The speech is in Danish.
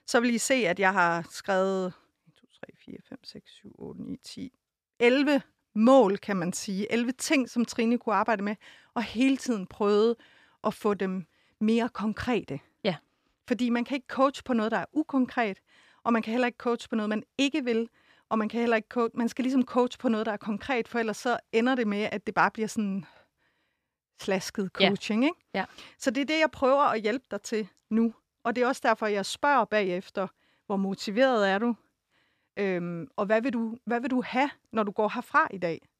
så vil I se, at jeg har skrevet 1, 2, 3, 4, 5, 6, 7, 8, 9, 10, 11 Mål, kan man sige. 11 ting, som trine kunne arbejde med, og hele tiden prøve at få dem mere konkrete, ja. Yeah. Fordi man kan ikke coach på noget, der er ukonkret, og man kan heller ikke coach på noget, man ikke vil, og man kan heller ikke, coach... man skal ligesom coach på noget, der er konkret, for ellers så ender det med, at det bare bliver sådan slasket coaching, yeah. ikke. Yeah. Så det er det, jeg prøver at hjælpe dig til nu. Og det er også derfor, jeg spørger bagefter, hvor motiveret er du? Øhm, og hvad vil du hvad vil du have når du går herfra i dag?